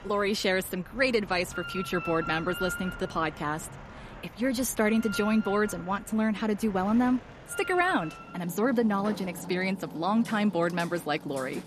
Lori shares some great advice for future board members listening to the podcast. If you're just starting to join boards and want to learn how to do well in them, stick around and absorb the knowledge and experience of longtime board members like Lori.